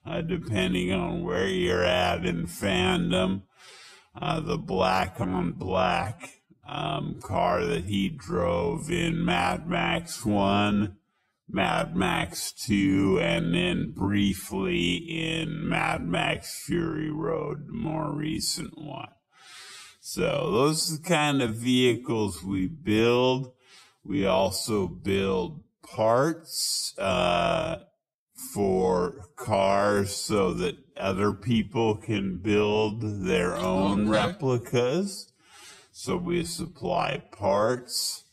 uh, depending on where you're at in fandom, uh, the black on black car that he drove in Mad Max one, Mad Max two, and then briefly in Mad Max Fury Road, the more recent one. So those are the kind of vehicles we build. We also build parts, uh, for cars so that other people can build their own Correct. replicas so we supply parts